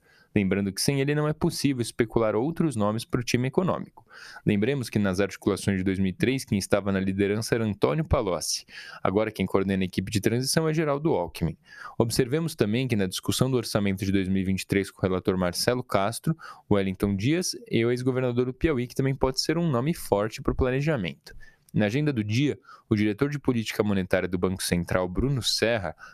lembrando que sem ele não é possível especular outros nomes para o time econômico. Lembremos que nas articulações de 2003, quem estava na liderança era Antônio Palocci. Agora quem coordena a equipe de transição é Geraldo Alckmin. Observemos também que na discussão do orçamento de 2023 com o relator Marcelo Castro, Wellington Dias, e o ex-governador do Piauí que também pode ser um nome forte para o planejamento. Na agenda do dia, o diretor de política monetária do Banco Central, Bruno Serra,